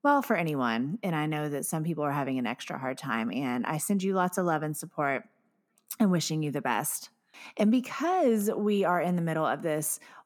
Well, for anyone, and I know that some people are having an extra hard time, and I send you lots of love and support, and wishing you the best. And because we are in the middle of this